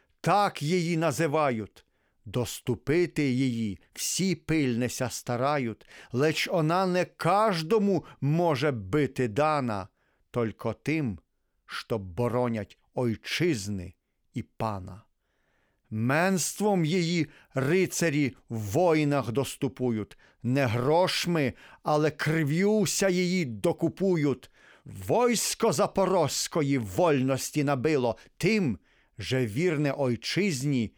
так її називають, доступити її всі пильнеся старають, леч вона не кожному може бути дана, тільки тим, що боронять ойчизни і пана. Менством її, рицарі, в воїнах доступують, не грошми, але крив'юся її докупують, войско запорозької вольності набило, тим, же вірне ойчизні